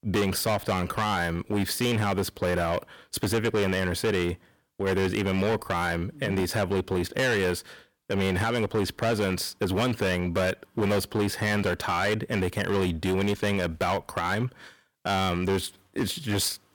being soft on crime, we've seen how this played out specifically in the inner city, where there's even more crime in these heavily policed areas. I mean, having a police presence is one thing, but when those police hands are tied and they can't really do anything about crime, um, there's it's just.